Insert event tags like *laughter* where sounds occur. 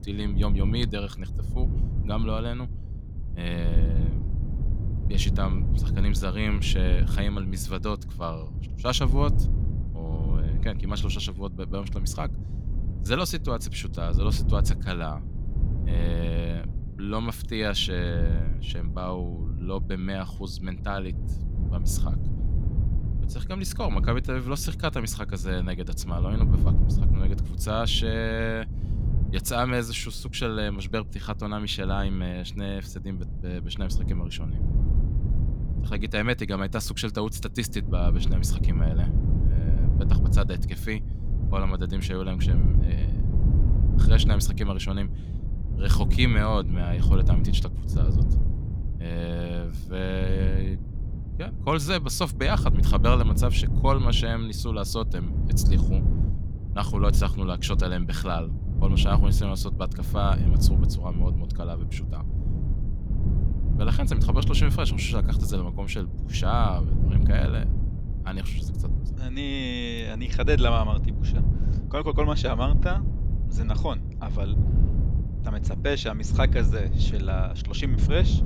טילים יומיומי, דרך נחטפו, גם לא עלינו. *אז* יש איתם שחקנים זרים שחיים על מזוודות כבר שלושה שבועות, או כן, כמעט שלושה שבועות ביום של המשחק. זה לא סיטואציה פשוטה, זה לא סיטואציה קלה. *אז* לא מפתיע ש... שהם באו לא במאה אחוז מנטלית. המשחק. וצריך גם לזכור, מכבי תל אביב לא שיחקה את המשחק הזה נגד עצמה, לא היינו בוואקום, שיחקנו נגד קבוצה שיצאה מאיזשהו סוג של משבר פתיחת עונה משלה עם שני הפסדים בשני המשחקים הראשונים. צריך להגיד את האמת, היא גם הייתה סוג של טעות סטטיסטית בשני המשחקים האלה. בטח בצד ההתקפי, כל המדדים שהיו להם כשהם אחרי שני המשחקים הראשונים, רחוקים מאוד מהיכולת האמיתית של הקבוצה הזאת. ו... כן, כל זה בסוף ביחד מתחבר למצב שכל מה שהם ניסו לעשות, הם הצליחו. אנחנו לא הצלחנו להקשות עליהם בכלל. כל מה שאנחנו ניסינו לעשות בהתקפה, הם עצרו בצורה מאוד מאוד קלה ופשוטה. ולכן זה מתחבר 30 הפרש. אני חושב שלקחת את זה למקום של בושה ודברים כאלה, אני חושב שזה קצת מוזר. אני אחדד למה אמרתי בושה. קודם כל, כל מה שאמרת, זה נכון, אבל אתה מצפה שהמשחק הזה של ה-30 הפרש,